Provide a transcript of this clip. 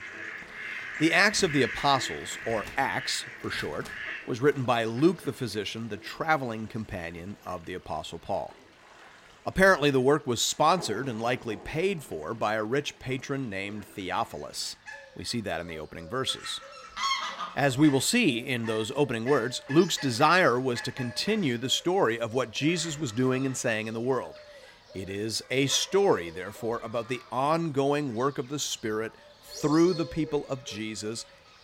The Acts of the Apostles, or Acts for short, was written by Luke the Physician, the traveling companion of the Apostle Paul. Apparently, the work was sponsored and likely paid for by a rich patron named Theophilus. We see that in the opening verses. As we will see in those opening words, Luke's desire was to continue the story of what Jesus was doing and saying in the world. It is a story, therefore, about the ongoing work of the Spirit through the people of Jesus